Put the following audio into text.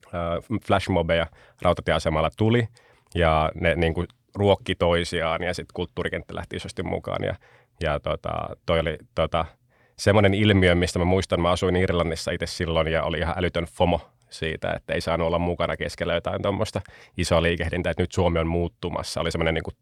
flashmobeja rautatieasemalla tuli ja ne niinku ruokki toisiaan ja sitten kulttuurikenttä lähti isosti mukaan ja, ja tuota, toi oli tuota, semmoinen ilmiö, mistä mä muistan, mä asuin Irlannissa itse silloin ja oli ihan älytön FOMO. Siitä, että ei saanut olla mukana keskellä jotain tuommoista isoa liikehdintää, että nyt Suomi on muuttumassa. Oli semmoinen niin kuin